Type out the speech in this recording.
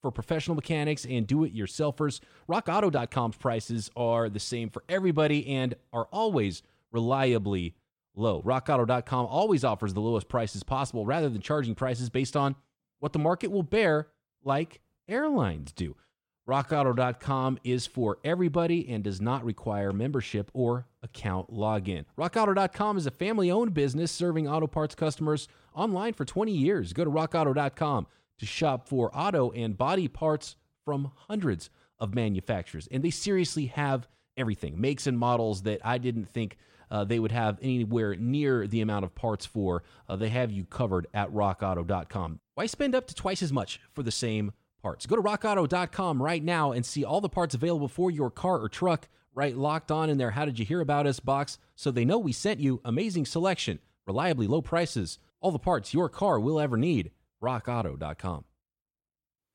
professional mechanics and do it yourselfers, RockAuto.com's prices are the same for everybody and are always reliably low. RockAuto.com always offers the lowest prices possible rather than charging prices based on what the market will bear like airlines do. RockAuto.com is for everybody and does not require membership or account login. RockAuto.com is a family owned business serving auto parts customers online for 20 years. Go to RockAuto.com. To shop for auto and body parts from hundreds of manufacturers, and they seriously have everything, makes and models that I didn't think uh, they would have anywhere near the amount of parts for. Uh, they have you covered at RockAuto.com. Why spend up to twice as much for the same parts? Go to RockAuto.com right now and see all the parts available for your car or truck. Right locked on in there. How did you hear about us, box? So they know we sent you amazing selection, reliably low prices, all the parts your car will ever need. Rockauto.com.